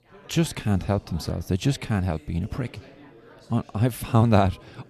just can't help themselves. They just can't help being a prick. I've found that